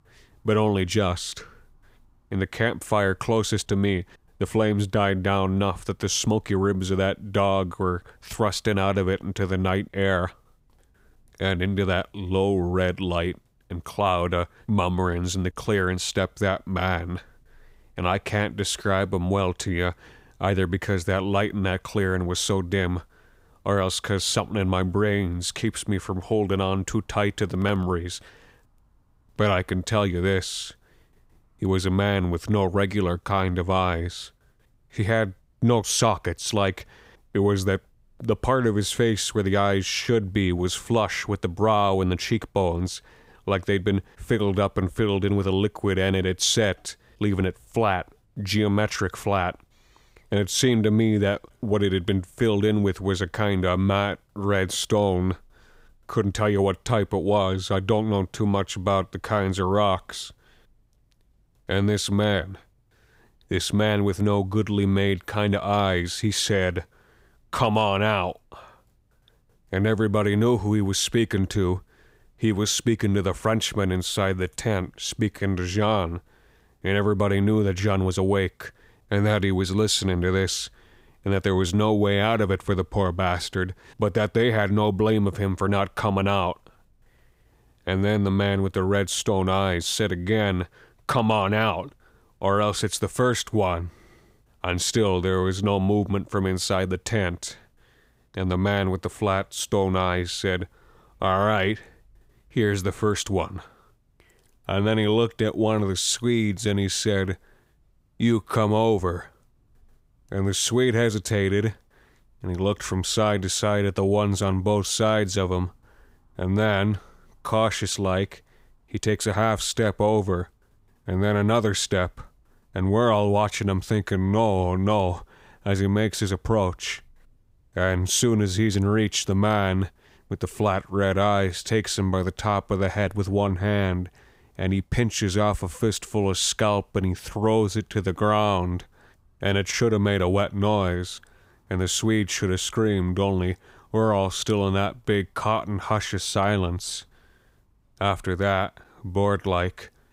But only just. In the campfire closest to me, the flames died down enough that the smoky ribs of that dog were thrustin' out of it into the night air. And into that low red light and cloud of mummerins in the clearing stepped that man and I can't describe em well to you, either because that light in that clearing was so dim, or else because something in my brains keeps me from holding on too tight to the memories. But I can tell you this, he was a man with no regular kind of eyes. He had no sockets, like it was that the part of his face where the eyes should be was flush with the brow and the cheekbones, like they'd been fiddled up and fiddled in with a liquid and it had set. Leaving it flat, geometric flat. And it seemed to me that what it had been filled in with was a kind of matte red stone. Couldn't tell you what type it was. I don't know too much about the kinds of rocks. And this man, this man with no goodly made kind of eyes, he said, Come on out. And everybody knew who he was speaking to. He was speaking to the Frenchman inside the tent, speaking to Jean. And everybody knew that john was awake, and that he was listening to this, and that there was no way out of it for the poor bastard, but that they had no blame of him for not coming out. And then the man with the red stone eyes said again, "Come on out, or else it's the first one." And still there was no movement from inside the tent, and the man with the flat stone eyes said, "All right, here's the first one." And then he looked at one of the Swedes and he said, You come over. And the Swede hesitated, and he looked from side to side at the ones on both sides of him, and then, cautious like, he takes a half step over, and then another step, and we're all watching him thinking, No, no, as he makes his approach. And soon as he's in reach, the man, with the flat red eyes, takes him by the top of the head with one hand and he pinches off a fistful of scalp and he throws it to the ground and it should have made a wet noise and the swede should have screamed only we're all still in that big cotton hush of silence. after that bored like